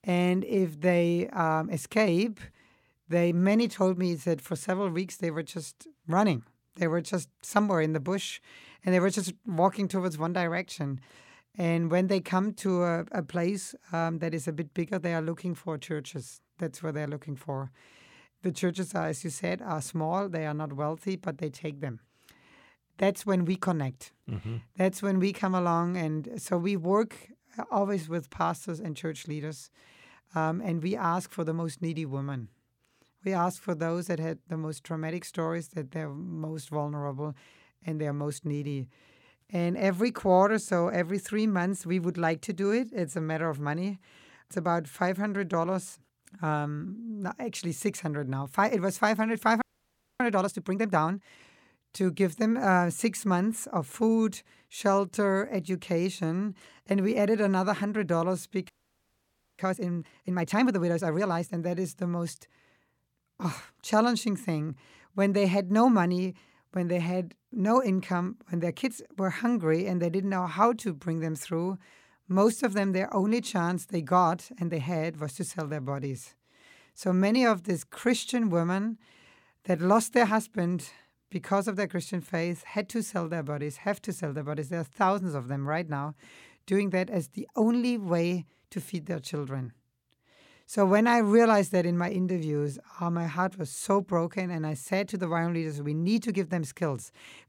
and if they um, escape they many told me that for several weeks they were just running they were just somewhere in the bush and they were just walking towards one direction and when they come to a, a place um, that is a bit bigger they are looking for churches that's what they are looking for the churches are as you said are small they are not wealthy but they take them that's when we connect mm-hmm. that's when we come along and so we work always with pastors and church leaders um, and we ask for the most needy women we ask for those that had the most traumatic stories that they're most vulnerable and they're most needy and every quarter so every three months we would like to do it it's a matter of money it's about 500 dollars um, actually 600 now it was 500 500 dollars to bring them down to give them uh, six months of food, shelter, education, and we added another hundred dollars because in in my time with the widows, I realized, and that is the most oh, challenging thing. when they had no money, when they had no income, when their kids were hungry and they didn't know how to bring them through, most of them, their only chance they got and they had was to sell their bodies. So many of these Christian women that lost their husband, because of their Christian faith, had to sell their bodies. Have to sell their bodies. There are thousands of them right now, doing that as the only way to feed their children. So when I realized that in my interviews, oh, my heart was so broken, and I said to the violin leaders, "We need to give them skills.